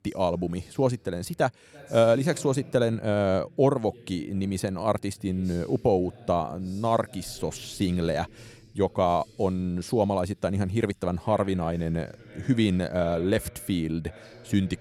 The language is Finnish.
Suosittelen sitä. Lisäksi suosittelen Orvokki-nimisen artistin upouutta Narkissos-singleä, joka on suomalaisittain ihan hirvittävän harvinainen, hyvin leftfield field